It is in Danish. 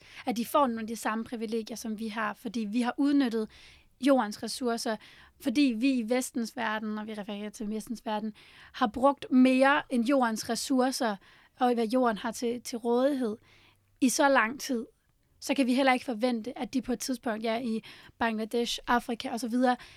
at de får nogle af de samme privilegier, som vi har, fordi vi har udnyttet jordens ressourcer, fordi vi i vestens verden, og vi refererer til vestens verden, har brugt mere end jordens ressourcer, og hvad jorden har til, til rådighed, i så lang tid, så kan vi heller ikke forvente, at de på et tidspunkt, ja, i Bangladesh, Afrika og osv.,